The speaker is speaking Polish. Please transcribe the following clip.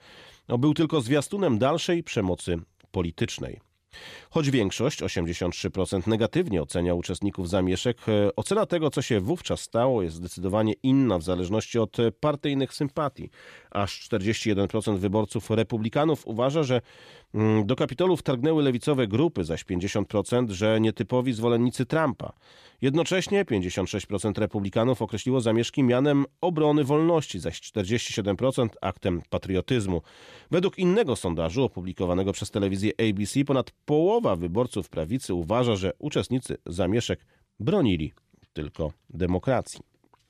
był tylko zwiastunem dalszej przemocy politycznej. Choć większość, 83%, negatywnie ocenia uczestników zamieszek, ocena tego, co się wówczas stało, jest zdecydowanie inna w zależności od partyjnych sympatii. Aż 41% wyborców Republikanów uważa, że do kapitolu wtargnęły lewicowe grupy, zaś 50%, że nietypowi zwolennicy Trumpa. Jednocześnie 56% Republikanów określiło zamieszki mianem obrony wolności, zaś 47% aktem patriotyzmu. Według innego sondażu opublikowanego przez telewizję ABC, ponad Połowa wyborców prawicy uważa, że uczestnicy zamieszek bronili tylko demokracji.